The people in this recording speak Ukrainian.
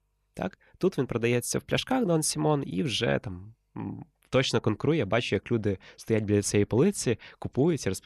так. Тут він продається в пляшках Дон Сімон і вже там точно конкурує, бачу, як люди стоять біля цієї полиці, купуються і